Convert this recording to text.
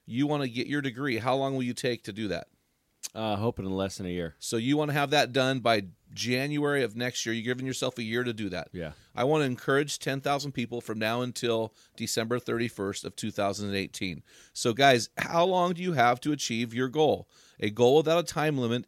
you want to get your degree how long will you take to do that uh, hoping in less than a year. So you want to have that done by January of next year. You're giving yourself a year to do that. Yeah, I want to encourage 10,000 people from now until December 31st of 2018. So, guys, how long do you have to achieve your goal? A goal without a time limit